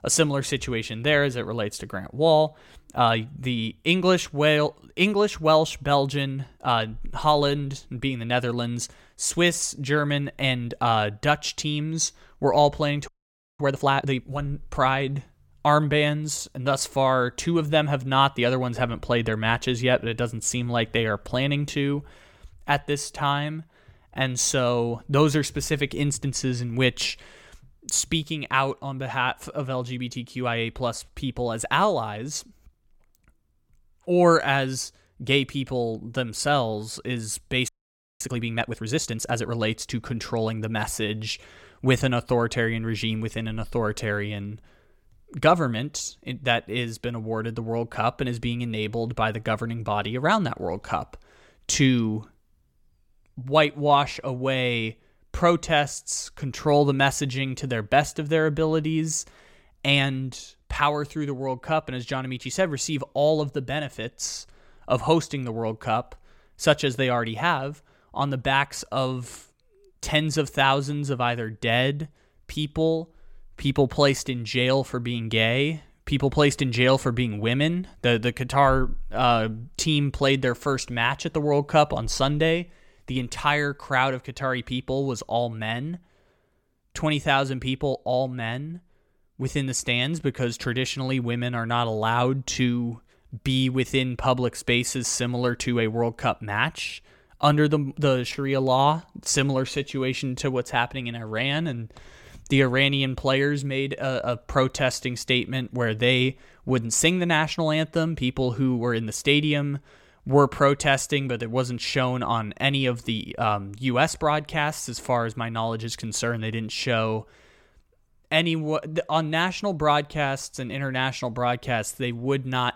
a similar situation there as it relates to Grant Wall. Uh, the English, Wel- English, Welsh, Belgian, uh, Holland, being the Netherlands, Swiss, German, and uh, Dutch teams were all planning to wear the flat, the one Pride armbands, and thus far, two of them have not. The other ones haven't played their matches yet, but it doesn't seem like they are planning to at this time. And so, those are specific instances in which speaking out on behalf of LGBTQIA+ people as allies. Or, as gay people themselves is basically being met with resistance as it relates to controlling the message with an authoritarian regime within an authoritarian government that has been awarded the World Cup and is being enabled by the governing body around that World Cup to whitewash away protests, control the messaging to their best of their abilities, and power through the World Cup, and as John Amici said, receive all of the benefits of hosting the World Cup, such as they already have, on the backs of tens of thousands of either dead people, people placed in jail for being gay, people placed in jail for being women. The, the Qatar uh, team played their first match at the World Cup on Sunday. The entire crowd of Qatari people was all men. 20,000 people, all men. Within the stands, because traditionally women are not allowed to be within public spaces similar to a World Cup match under the, the Sharia law, similar situation to what's happening in Iran. And the Iranian players made a, a protesting statement where they wouldn't sing the national anthem. People who were in the stadium were protesting, but it wasn't shown on any of the um, US broadcasts, as far as my knowledge is concerned. They didn't show any, on national broadcasts and international broadcasts, they would not